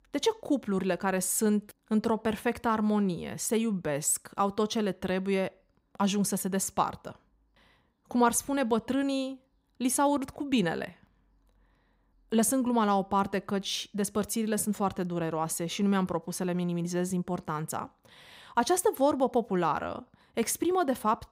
De ce cuplurile care sunt într-o perfectă armonie, se iubesc, au tot ce le trebuie, ajung să se despartă? Cum ar spune bătrânii, li s-au urât cu binele, Lăsând gluma la o parte, căci despărțirile sunt foarte dureroase și nu mi-am propus să le minimizez importanța, această vorbă populară exprimă, de fapt,